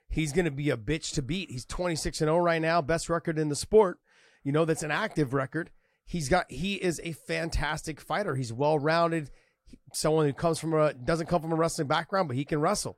he's going to be a bitch to beat. He's 26 and 0 right now. Best record in the sport. You know, that's an active record. He's got, he is a fantastic fighter. He's well rounded. He, someone who comes from a, doesn't come from a wrestling background, but he can wrestle.